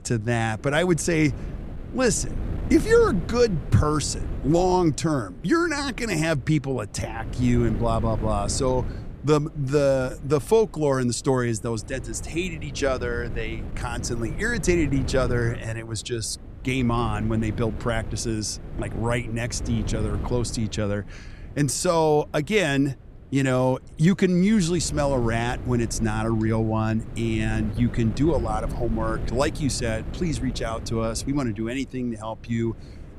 to that but i would say listen if you're a good person long term you're not going to have people attack you and blah blah blah so the, the the folklore in the story is those dentists hated each other they constantly irritated each other and it was just game on when they built practices like right next to each other or close to each other and so again you know you can usually smell a rat when it's not a real one and you can do a lot of homework like you said please reach out to us we want to do anything to help you